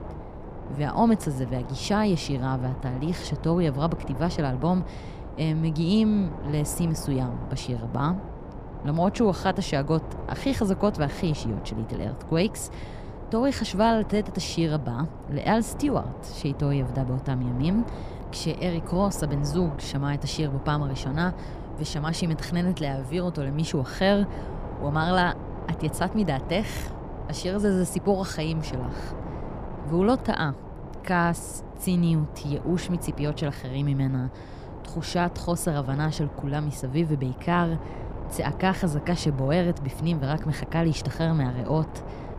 והאומץ הזה והגישה הישירה והתהליך שטורי עברה בכתיבה של האלבום הם מגיעים לשיא מסוים בשיר הבא. למרות שהוא אחת השאגות הכי חזקות והכי אישיות של Little ארטקווייקס טורי חשבה לתת את השיר הבא לאל סטיוארט, שאיתו היא עבדה באותם ימים. כשאריק רוס, הבן זוג, שמע את השיר בפעם הראשונה, ושמע שהיא מתכננת להעביר אותו למישהו אחר, הוא אמר לה, את יצאת מדעתך? השיר הזה זה סיפור החיים שלך. והוא לא טעה. כעס, ציניות, ייאוש מציפיות של אחרים ממנה. תחושת חוסר הבנה של כולם מסביב, ובעיקר צעקה חזקה שבוערת בפנים ורק מחכה להשתחרר מהריאות,